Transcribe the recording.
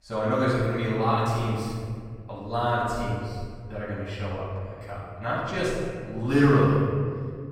So I know there's going to be a lot of teams, a lot of teams that are going to show up at Cup. Not just literally,